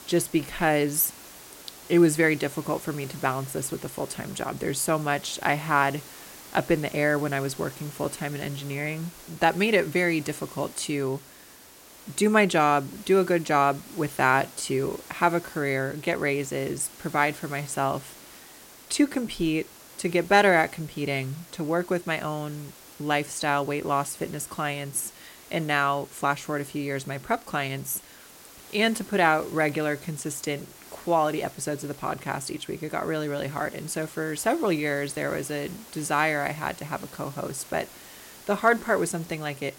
just because. It was very difficult for me to balance this with a full time job. There's so much I had up in the air when I was working full time in engineering that made it very difficult to do my job, do a good job with that, to have a career, get raises, provide for myself, to compete, to get better at competing, to work with my own lifestyle, weight loss, fitness clients, and now flash forward a few years, my prep clients. And to put out regular, consistent, quality episodes of the podcast each week. It got really, really hard. And so for several years, there was a desire I had to have a co-host. But the hard part with something like it